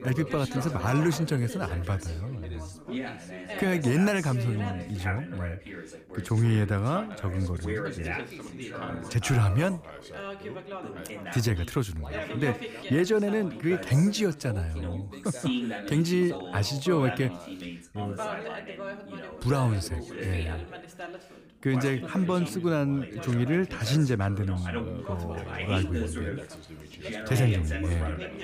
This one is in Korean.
LP바 같은 데서 말로 신청해서는 안 받아요. 예. 그냥 옛날 감성이죠. 예. 그 종이에다가 적은 거를 이제 제출하면 디제이가 틀어 주는 거예요. 근데 예전에는 그게 갱지였잖아요. 갱지 아시죠? 이렇게 브라운색. 예. 그 이제 한번 쓰고 난 종이를 다시 이제 만드는 거로 알고 있는데 재생 종이. 예.